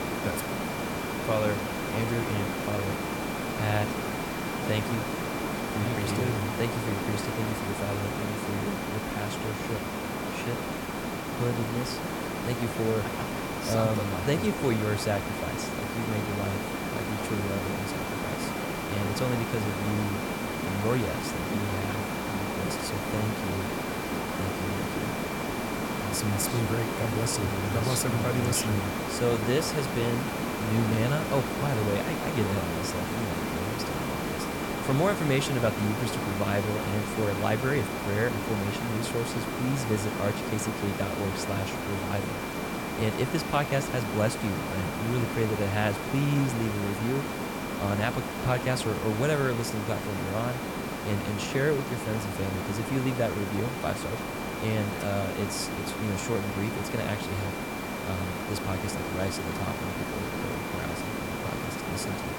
That's wild. Father Andrew and Father Pat, thank you for your thank priesthood. You. Thank you for your priesthood. Thank you for your fatherhood. Thank you for your your pastorship ship hoodedness. Thank you for um, something like thank that. Thank you for your sacrifice. Like you've made your life like you truly are a living sacrifice and it's only because of you and your yes that we have the eucharist so thank you thank you thank you awesome this has been great god bless you yes, god bless everybody god bless listening you. so this has been new mana oh by the way I, I get ahead of myself you know the drill i'm still new at this for more information about the eucharistic revival and for a library of prayer and formation resources please visit archkck.org revival and if this podcast has blessed you and i really pray that it has please leave a review on Apple Podcast or, or whatever listening platform you are on, and and share it with your friends and family. Because if you leave that review, five stars, and uh, it's it's you know short and brief, it's gonna actually help um, this podcast like rise to the top when people are, are browsing for new podcasts to listen to.